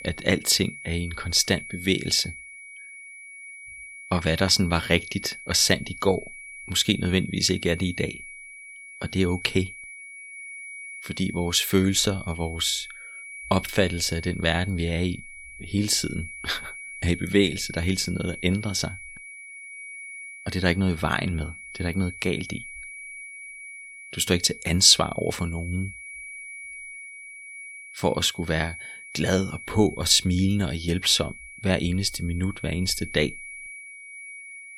at alting er i en konstant bevægelse, og hvad der sådan var rigtigt og sandt i går, måske nødvendigvis ikke er det i dag. Og det er okay. Fordi vores følelser og vores opfattelse af den verden, vi er i, hele tiden er i bevægelse. Der er hele tiden noget, der ændrer sig. Og det er der ikke noget i vejen med. Det er der ikke noget galt i. Du står ikke til ansvar over for nogen. For at skulle være glad og på og smilende og hjælpsom. Hver eneste minut, hver eneste dag